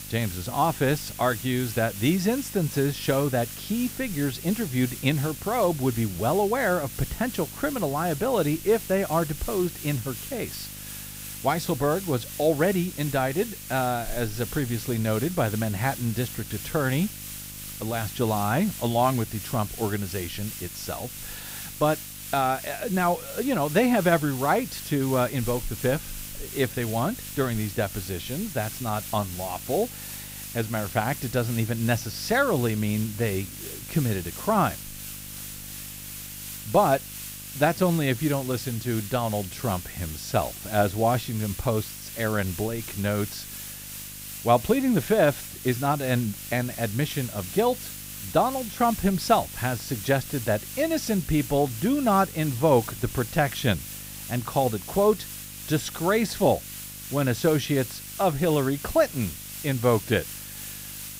James's office argues that these instances show that key figures interviewed in her probe would be well aware of potential criminal liability if they are deposed in her case. Weiselberg was already indicted uh, as previously noted by the Manhattan District Attorney last July along with the Trump organization itself but uh, now you know they have every right to uh, invoke the Fifth if they want during these depositions, that's not unlawful. As a matter of fact, it doesn't even necessarily mean they committed a crime. But that's only if you don't listen to Donald Trump himself. As Washington Post's Aaron Blake notes, while pleading the fifth is not an, an admission of guilt, Donald Trump himself has suggested that innocent people do not invoke the protection and called it, quote, Disgraceful when associates of Hillary Clinton invoked it.